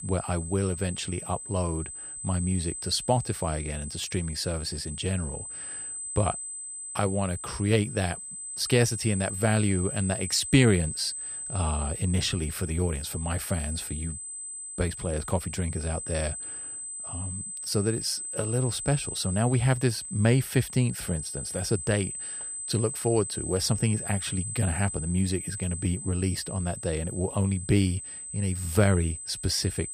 where I will eventually upload my music to Spotify again and to streaming services in general. But I want to create that scarcity and that value and that experience uh, initially for the audience, for my fans, for you, bass players, coffee drinkers out there, um, so that it's a little special. So now we have this May 15th, for instance. That's a date to look forward to where something is actually going to happen. The music is going to be released on that day and it will only be in a very specific